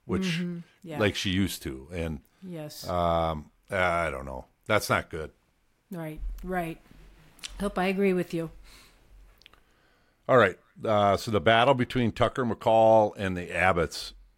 Which, mm-hmm. yeah. like she used to. And yes, um, I don't know. That's not good. Right, right. hope I agree with you. All right. Uh, so, the battle between Tucker McCall and the Abbots